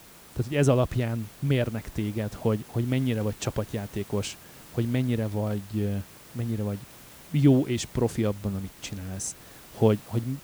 Tehát, hogy ez alapján mérnek téged, hogy, hogy mennyire vagy csapatjátékos, hogy mennyire vagy, mennyire vagy, jó és profi abban, amit csinálsz, hogy, hogy,